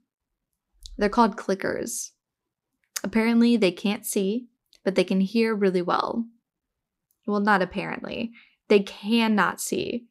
They're called clickers. Apparently, they can't see, but they can hear really well. Well, not apparently. They cannot see,